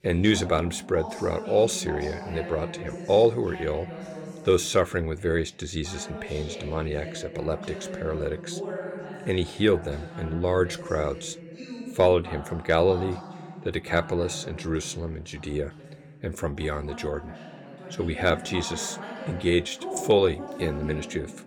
And news about him spread throughout all Syria, and they brought to him all who were ill, those suffering with various diseases and pains, demoniacs, epileptics, paralytics. And he healed them, and large crowds followed him from Galilee, the Decapolis, and Jerusalem, and Judea, and from beyond the Jordan. So we have Jesus engaged fully in the ministry of